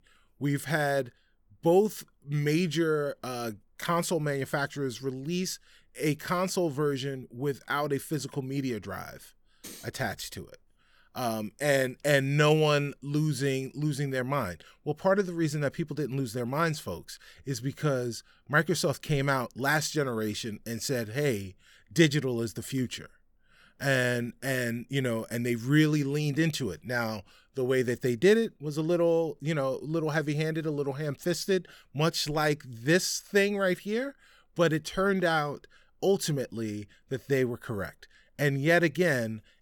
we've had both major uh, console manufacturers release a console version without a physical media drive attached to it um, and, and no one losing losing their mind well part of the reason that people didn't lose their minds folks is because microsoft came out last generation and said hey digital is the future and and you know and they really leaned into it now the way that they did it was a little you know a little heavy-handed a little ham-fisted much like this thing right here but it turned out ultimately that they were correct and yet again